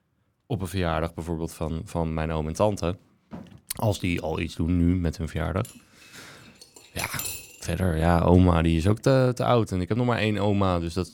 Op een verjaardag bijvoorbeeld van, van mijn oom en tante. Als die al iets doen nu met hun verjaardag. Ja. Verder, ja, oma, die is ook te, te oud. En ik heb nog maar één oma, dus dat